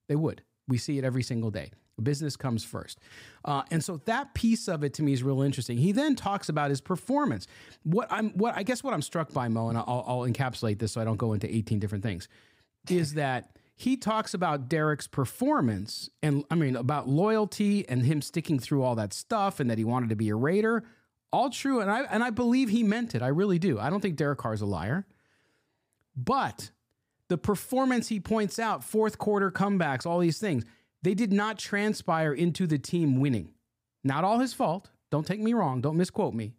they would we see it every single day Business comes first, uh, and so that piece of it to me is real interesting. He then talks about his performance. What I'm, what I guess, what I'm struck by, Mo, and I'll, I'll encapsulate this so I don't go into eighteen different things, is that he talks about Derek's performance, and I mean about loyalty and him sticking through all that stuff, and that he wanted to be a Raider, all true, and I and I believe he meant it. I really do. I don't think Derek Carr is a liar, but the performance he points out, fourth quarter comebacks, all these things. They did not transpire into the team winning. Not all his fault. Don't take me wrong. Don't misquote me.